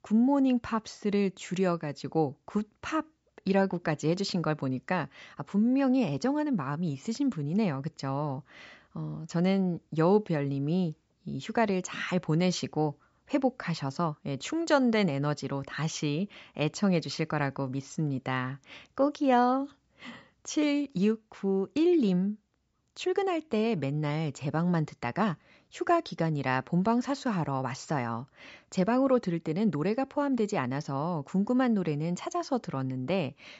굿모닝 팝스를 줄여 가지고 굿 팝이라고까지 해주신 걸 보니까 분명히 애정하는 마음이 있으신 분이네요 그쵸 어~ 저는 여우별 님 이~ 휴가를 잘 보내시고 회복하셔서 충전된 에너지로 다시 애청해 주실 거라고 믿습니다. 꼭이요. 7691님 출근할 때 맨날 제 방만 듣다가 휴가 기간이라 본방 사수하러 왔어요. 제 방으로 들을 때는 노래가 포함되지 않아서 궁금한 노래는 찾아서 들었는데